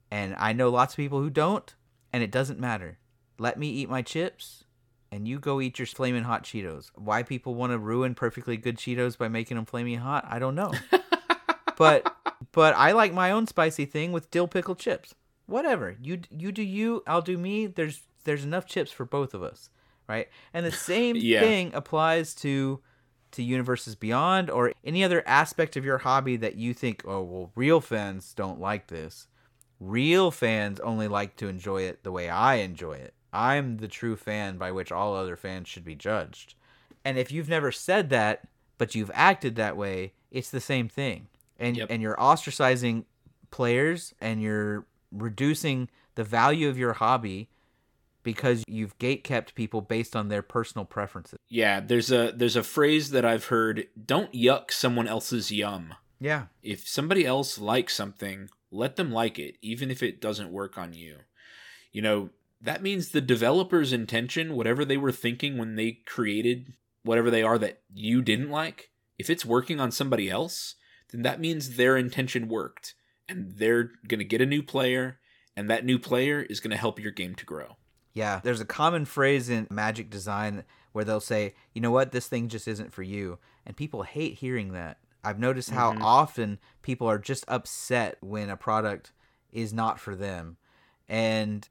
and I know lots of people who don't. And it doesn't matter. Let me eat my chips, and you go eat your flaming hot Cheetos. Why people want to ruin perfectly good Cheetos by making them flaming hot, I don't know. but but I like my own spicy thing with dill pickled chips. Whatever you you do, you I'll do me. There's there's enough chips for both of us, right? And the same yeah. thing applies to. The universe is beyond, or any other aspect of your hobby that you think, oh, well, real fans don't like this. Real fans only like to enjoy it the way I enjoy it. I'm the true fan by which all other fans should be judged. And if you've never said that, but you've acted that way, it's the same thing. And, yep. and you're ostracizing players and you're reducing the value of your hobby because you've gatekept people based on their personal preferences. Yeah, there's a there's a phrase that I've heard, don't yuck someone else's yum. Yeah. If somebody else likes something, let them like it even if it doesn't work on you. You know, that means the developer's intention, whatever they were thinking when they created whatever they are that you didn't like, if it's working on somebody else, then that means their intention worked and they're going to get a new player and that new player is going to help your game to grow. Yeah, there's a common phrase in magic design where they'll say, you know what, this thing just isn't for you. And people hate hearing that. I've noticed how mm-hmm. often people are just upset when a product is not for them. And